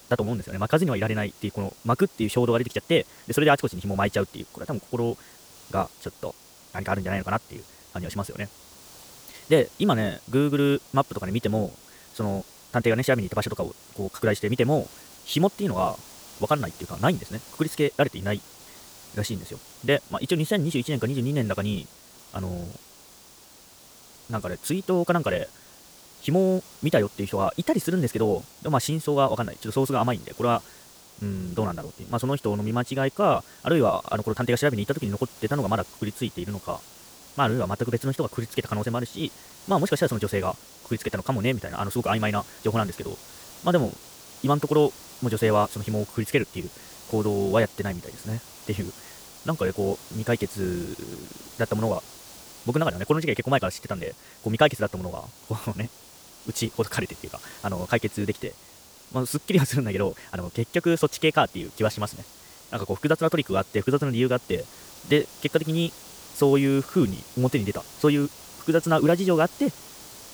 だと思うんですよね。巻かずにはいられないっていうこの巻くっていう衝動が出てきちゃってでそれであちこちに紐を巻いちゃうっていうこれは多分心がちょっと何かあるんじゃないのかなっていう感じはしますよね。で今ねグーグルマップとかね見てもその探偵がね調べに行った場所とかをこう拡大して見ても紐っていうのが分かんないっていうかないんですねくくりつけられていないらしいんですよで、まあ、一応2021年か22年だかにあのー、なんかねツイートかなんかで、ね、紐を見たよっていう人はいたりするんですけどでもまあ真相が分かんないちょっとソースが甘いんでこれはうんどうなんだろうっていうまあその人の見間違いかあるいはあのこの探偵が調べに行った時に残ってたのがまだくくりついているのかまああるいは全く別の人がくくりつけた可能性もあるしまあもしかしたらその女性がくくりつけたのかもねみたいなあのすごく曖昧な情報なんですけどまあでも今のところも女性はその紐をくくりつけるっていう行動はやってないみたいですねっていうなんかねこう未解決だったものが僕の中ではねこの事件結構前から知ってたんでこう未解決だったものがこうね打ちほどかれてっていうかあの解決できてまあすっきりはするんだけどあの結局そっち系かっていう気はしますねなんかこう複雑なトリックがあって複雑な理由があってで結果的にそういうふうに表に出たそういう複雑な裏事情があって